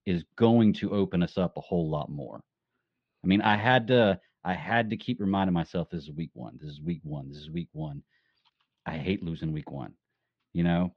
is going to open us up a whole lot more. I mean, i had to i had to keep reminding myself this is week 1. This is week 1. This is week 1. I hate losing week 1. You know,